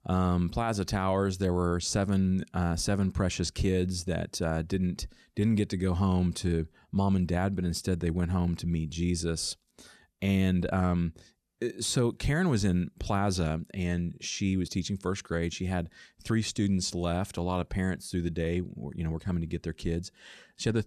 Um, Plaza Towers. There were seven uh, seven precious kids that uh, didn't didn't get to go home to mom and dad, but instead they went home to meet Jesus. And um, so Karen was in Plaza, and she was teaching first grade. She had three students left. A lot of parents through the day, were, you know, were coming to get their kids. She had the